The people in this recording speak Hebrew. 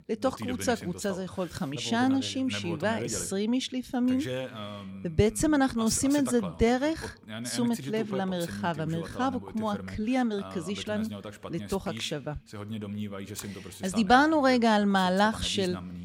לתוך קבוצה. הקבוצה זה יכול להיות חמישה אנשים, שבעה, עשרים איש לפעמים. ובעצם אנחנו עושים את זה דרך תשומת לב למרחב. המרחב הוא כמו הכלי המרכזי שלנו לתוך הקשבה. אז דיברנו רגע על מהלך של...